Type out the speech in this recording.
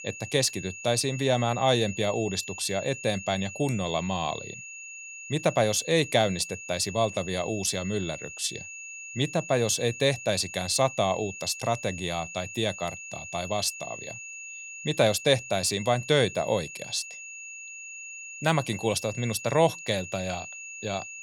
että keskityttäisiin viemään aiempia uudistuksia eteenpäin ja kunnolla maaliin? Mitäpä jos ei käynnistettäisi valtavia uusia mylläryksiä? Mitäpä jos ei tehtäisikään sataa uutta strategiaa tai tiekarttaa tai vastaavia? Mitä jos tehtäisiin vain töitä oikeasti? Nämäkin kuulostavat minusta rohkeilta ja, ja